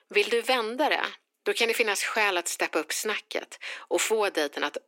Vill du vända det? Då kan det finnas skäl att steppa upp snacket och få dejten att